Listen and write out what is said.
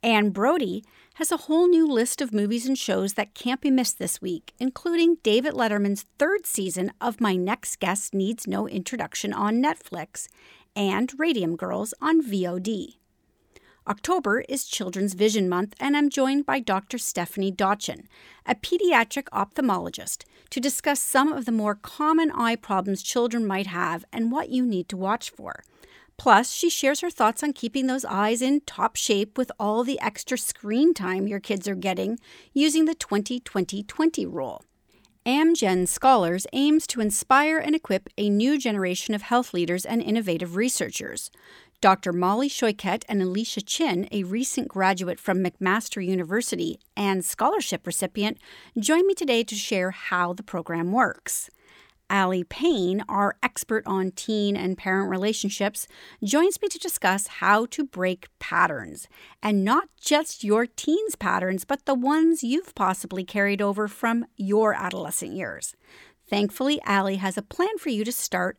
Anne Brody has a whole new list of movies and shows that can't be missed this week, including David Letterman's third season of My Next Guest Needs No Introduction on Netflix and radium girls on VOD. October is Children's Vision Month and I'm joined by Dr. Stephanie Dotchen, a pediatric ophthalmologist, to discuss some of the more common eye problems children might have and what you need to watch for. Plus, she shares her thoughts on keeping those eyes in top shape with all the extra screen time your kids are getting, using the 20-20-20 rule. Amgen Scholars aims to inspire and equip a new generation of health leaders and innovative researchers. Dr. Molly Shoiket and Alicia Chin, a recent graduate from McMaster University and scholarship recipient, join me today to share how the program works. Allie Payne, our expert on teen and parent relationships, joins me to discuss how to break patterns. And not just your teen's patterns, but the ones you've possibly carried over from your adolescent years. Thankfully, Allie has a plan for you to start